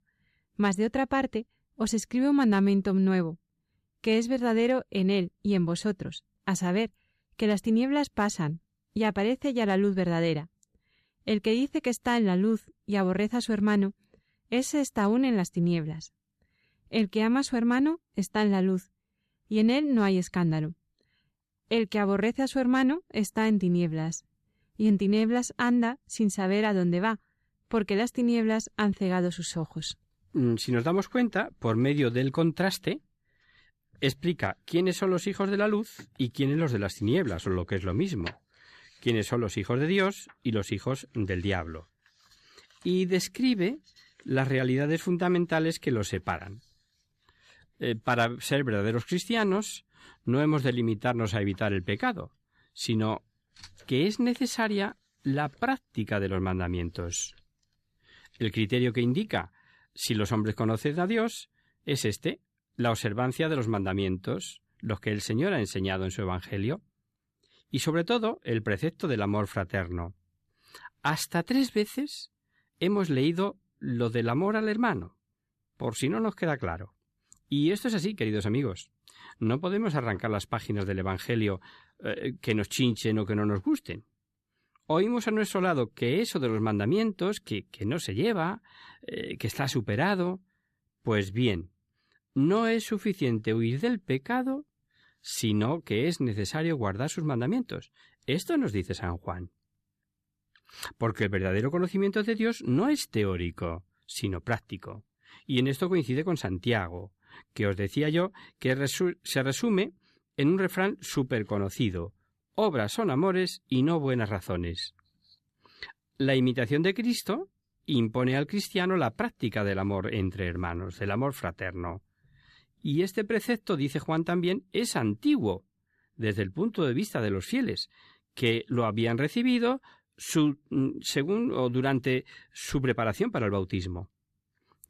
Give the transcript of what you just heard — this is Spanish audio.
mas de otra parte os escribe un mandamiento nuevo, que es verdadero en él y en vosotros: a saber, que las tinieblas pasan y aparece ya la luz verdadera. El que dice que está en la luz y aborrece a su hermano, ese está aún en las tinieblas. El que ama a su hermano está en la luz y en él no hay escándalo. El que aborrece a su hermano está en tinieblas. Y en tinieblas anda sin saber a dónde va, porque las tinieblas han cegado sus ojos. Si nos damos cuenta, por medio del contraste, explica quiénes son los hijos de la luz y quiénes los de las tinieblas, o lo que es lo mismo, quiénes son los hijos de Dios y los hijos del diablo. Y describe las realidades fundamentales que los separan. Eh, para ser verdaderos cristianos, no hemos de limitarnos a evitar el pecado, sino que es necesaria la práctica de los mandamientos. El criterio que indica si los hombres conocen a Dios es este, la observancia de los mandamientos, los que el Señor ha enseñado en su Evangelio, y sobre todo el precepto del amor fraterno. Hasta tres veces hemos leído lo del amor al hermano, por si no nos queda claro. Y esto es así, queridos amigos. No podemos arrancar las páginas del Evangelio eh, que nos chinchen o que no nos gusten. Oímos a nuestro lado que eso de los mandamientos, que, que no se lleva, eh, que está superado. Pues bien, no es suficiente huir del pecado, sino que es necesario guardar sus mandamientos. Esto nos dice San Juan. Porque el verdadero conocimiento de Dios no es teórico, sino práctico. Y en esto coincide con Santiago que os decía yo que se resume en un refrán súper conocido obras son amores y no buenas razones. La imitación de Cristo impone al cristiano la práctica del amor entre hermanos, del amor fraterno. Y este precepto, dice Juan también, es antiguo desde el punto de vista de los fieles, que lo habían recibido su, según o durante su preparación para el bautismo.